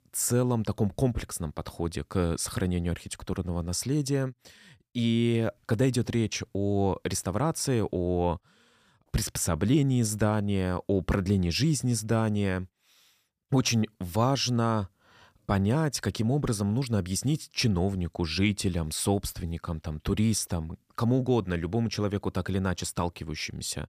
целом таком комплексном подходе к сохранению архитектурного наследия. И когда идет речь о реставрации, о приспособлении здания, о продлении жизни здания, очень важно понять, каким образом нужно объяснить чиновнику, жителям, собственникам, там, туристам, кому угодно, любому человеку так или иначе, сталкивающимся